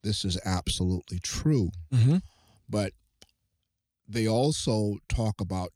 this is absolutely true mm-hmm. but they also talk about